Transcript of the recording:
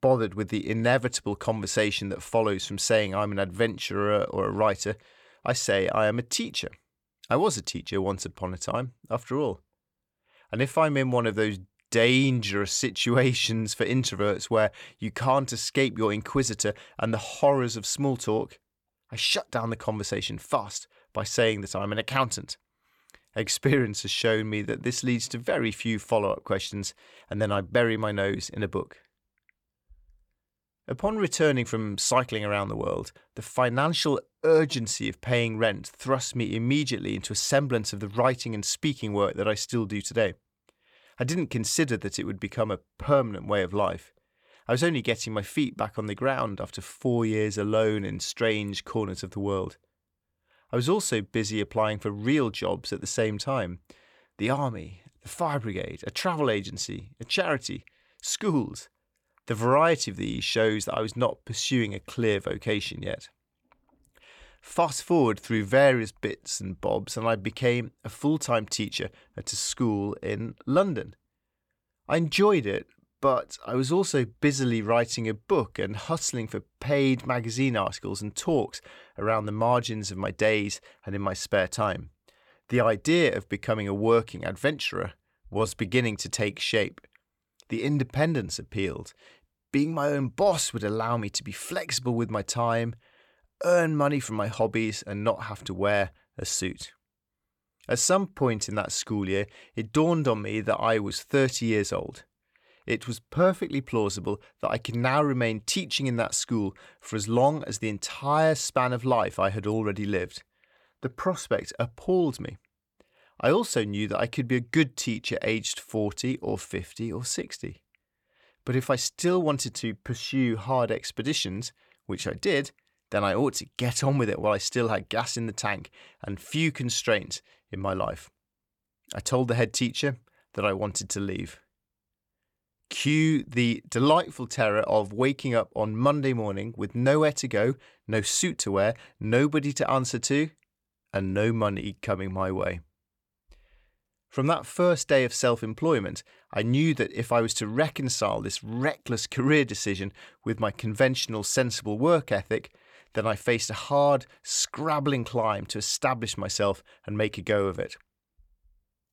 bothered with the inevitable conversation that follows from saying I'm an adventurer or a writer, I say I am a teacher. I was a teacher once upon a time, after all. And if I'm in one of those dangerous situations for introverts where you can't escape your inquisitor and the horrors of small talk, I shut down the conversation fast by saying that I'm an accountant. Experience has shown me that this leads to very few follow up questions, and then I bury my nose in a book. Upon returning from cycling around the world, the financial urgency of paying rent thrust me immediately into a semblance of the writing and speaking work that I still do today. I didn't consider that it would become a permanent way of life. I was only getting my feet back on the ground after four years alone in strange corners of the world. I was also busy applying for real jobs at the same time. The army, the fire brigade, a travel agency, a charity, schools. The variety of these shows that I was not pursuing a clear vocation yet. Fast forward through various bits and bobs, and I became a full time teacher at a school in London. I enjoyed it. But I was also busily writing a book and hustling for paid magazine articles and talks around the margins of my days and in my spare time. The idea of becoming a working adventurer was beginning to take shape. The independence appealed. Being my own boss would allow me to be flexible with my time, earn money from my hobbies, and not have to wear a suit. At some point in that school year, it dawned on me that I was 30 years old. It was perfectly plausible that I could now remain teaching in that school for as long as the entire span of life I had already lived. The prospect appalled me. I also knew that I could be a good teacher aged 40 or 50 or 60. But if I still wanted to pursue hard expeditions, which I did, then I ought to get on with it while I still had gas in the tank and few constraints in my life. I told the head teacher that I wanted to leave. Cue the delightful terror of waking up on Monday morning with nowhere to go, no suit to wear, nobody to answer to, and no money coming my way. From that first day of self employment, I knew that if I was to reconcile this reckless career decision with my conventional, sensible work ethic, then I faced a hard, scrabbling climb to establish myself and make a go of it.